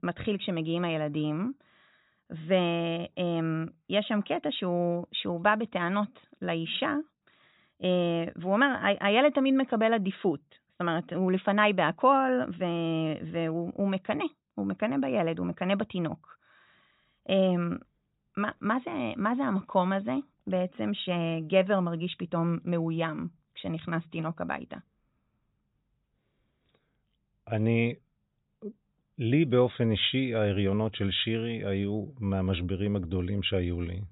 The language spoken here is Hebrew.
מתחיל כשמגיעים הילדים, ויש שם קטע שהוא, שהוא בא בטענות לאישה, והוא אומר, הילד תמיד מקבל עדיפות, זאת אומרת, הוא לפניי בהכל, והוא, והוא מקנא, הוא מקנא בילד, הוא מקנא בתינוק. הם, מה, מה, זה, מה זה המקום הזה? בעצם שגבר מרגיש פתאום מאוים כשנכנס תינוק הביתה. אני, לי באופן אישי ההריונות של שירי היו מהמשברים הגדולים שהיו לי,